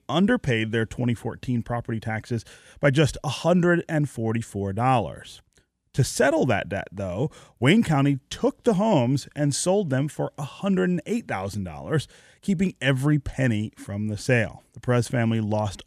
underpaid their 2014 property taxes by just $144. To settle that debt, though, Wayne County took the homes and sold them for $108,000, keeping every penny from the sale. The Perez family lost